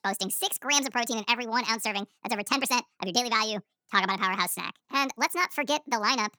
boasting six grams of protein in every one ounce serving. That's over 10% of your daily value. Talk about a powerhouse snack. And let's not forget the lineup.